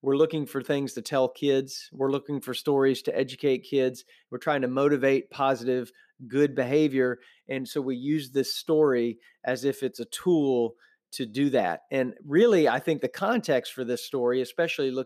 we're looking for things to tell kids we're looking for stories to educate kids we're trying to motivate positive good behavior and so we use this story as if it's a tool to do that and really i think the context for this story especially